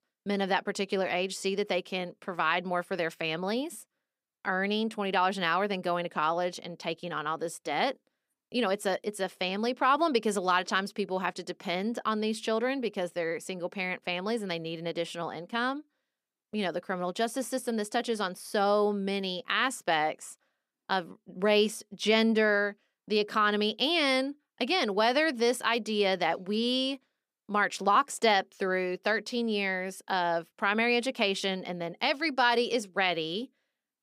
men of that particular age see that they can provide more for their families earning 20 dollars an hour than going to college and taking on all this debt you know it's a it's a family problem because a lot of times people have to depend on these children because they're single parent families and they need an additional income you know the criminal justice system this touches on so many aspects of race gender the economy and Again, whether this idea that we march lockstep through 13 years of primary education and then everybody is ready